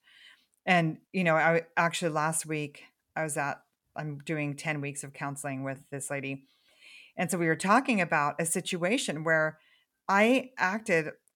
And you know, I actually last week I was at. I'm doing 10 weeks of counseling with this lady. And so we were talking about a situation where I acted